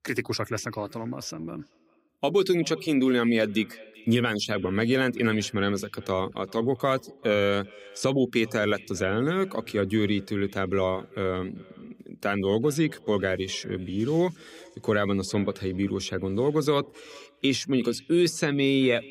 kritikusak lesznek a hatalommal szemben? Abból tudunk csak kiindulni, ami eddig nyilvánosságban megjelent, én nem ismerem ezeket a, a tagokat. Szabó Péter lett az elnök, aki a Győri tőlőtábla tán dolgozik, polgáris bíró, korábban a Szombathelyi Bíróságon dolgozott, és mondjuk az ő személye